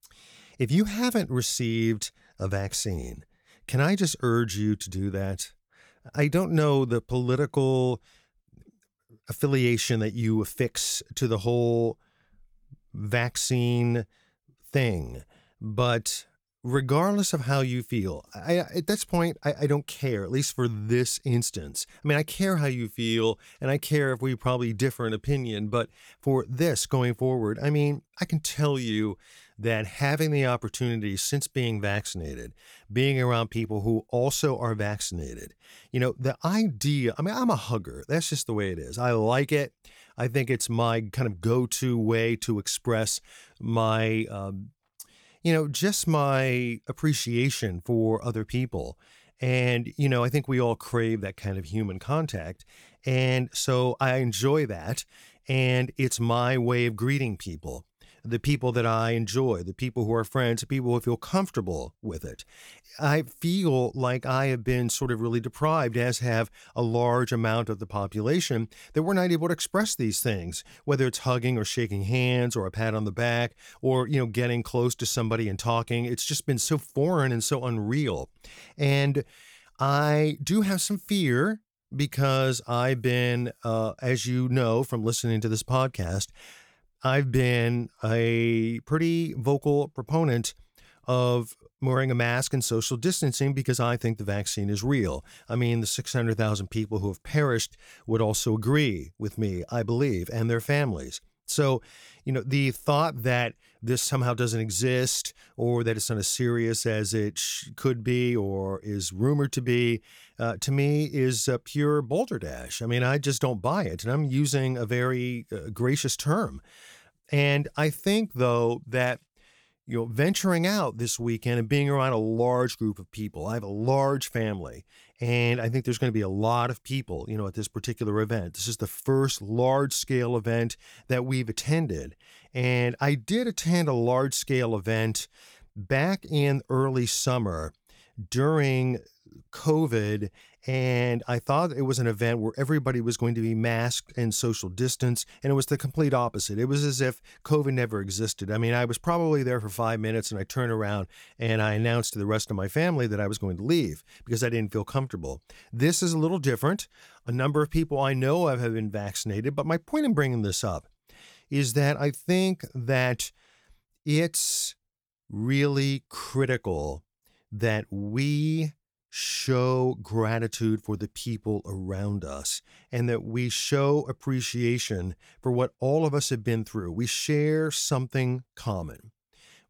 If you haven't received a vaccine, can I just urge you to do that? I don't know the political affiliation that you affix to the whole vaccine thing, but. Regardless of how you feel, I, at this point, I, I don't care, at least for this instance. I mean, I care how you feel, and I care if we probably differ in opinion, but for this going forward, I mean, I can tell you that having the opportunity since being vaccinated, being around people who also are vaccinated, you know, the idea, I mean, I'm a hugger. That's just the way it is. I like it. I think it's my kind of go to way to express my, um, you know, just my appreciation for other people. And, you know, I think we all crave that kind of human contact. And so I enjoy that. And it's my way of greeting people the people that i enjoy the people who are friends the people who feel comfortable with it i feel like i have been sort of really deprived as have a large amount of the population that we're not able to express these things whether it's hugging or shaking hands or a pat on the back or you know getting close to somebody and talking it's just been so foreign and so unreal and i do have some fear because i've been uh, as you know from listening to this podcast I've been a pretty vocal proponent of wearing a mask and social distancing because I think the vaccine is real. I mean, the 600,000 people who have perished would also agree with me, I believe, and their families. So, you know, the thought that this somehow doesn't exist, or that it's not as serious as it could be, or is rumored to be, uh, to me is a pure boulderdash. I mean, I just don't buy it, and I'm using a very uh, gracious term. And I think, though, that. You know, venturing out this weekend and being around a large group of people. I have a large family, and I think there's going to be a lot of people, you know, at this particular event. This is the first large scale event that we've attended. And I did attend a large scale event back in early summer. During COVID, and I thought it was an event where everybody was going to be masked and social distance, and it was the complete opposite. It was as if COVID never existed. I mean, I was probably there for five minutes and I turned around and I announced to the rest of my family that I was going to leave because I didn't feel comfortable. This is a little different. A number of people I know have been vaccinated, but my point in bringing this up is that I think that it's really critical. That we show gratitude for the people around us and that we show appreciation for what all of us have been through. We share something common.